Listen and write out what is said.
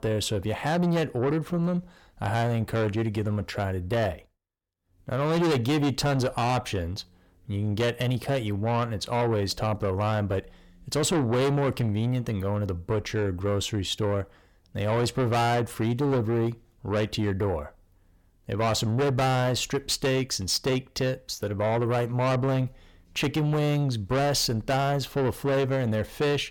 there, so if you haven't yet ordered from them, I highly encourage you to give them a try today. Not only do they give you tons of options, you can get any cut you want, and it's always top of the line, but it's also way more convenient than going to the butcher or grocery store. They always provide free delivery right to your door. They have awesome ribeyes, strip steaks, and steak tips that have all the right marbling. Chicken wings, breasts and thighs full of flavor, and their fish